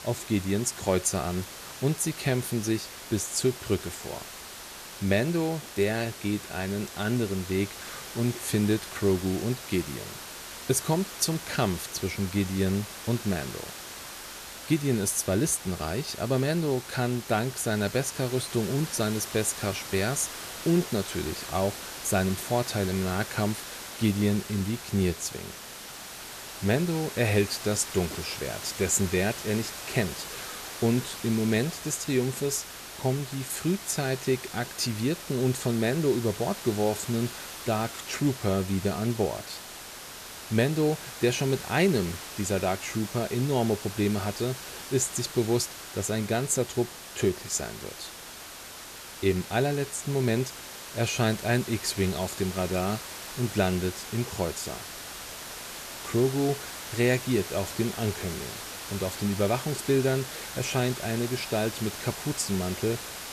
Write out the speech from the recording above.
auf Gideons Kreuzer an und sie kämpfen sich bis zur Brücke vor. Mando, der geht einen anderen Weg und findet Krogu und Gideon. Es kommt zum Kampf zwischen Gideon und Mando. Gideon ist zwar listenreich, aber Mando kann dank seiner Beskar-Rüstung und seines beskar speers und natürlich auch seinem Vorteil im Nahkampf Gideon in die Knie zwingen. Mando erhält das Dunkelschwert, dessen Wert er nicht kennt, und im Moment des Triumphes kommen die frühzeitig aktivierten und von Mando über Bord geworfenen Dark Trooper wieder an Bord. Mando, der schon mit einem dieser Dark Trooper enorme Probleme hatte, ist sich bewusst, dass ein ganzer Trupp tödlich sein wird. Im allerletzten Moment erscheint ein X-Wing auf dem Radar und landet im Kreuzer. Krogo reagiert auf den Ankömmling und auf den Überwachungsbildern erscheint eine Gestalt mit Kapuzenmantel,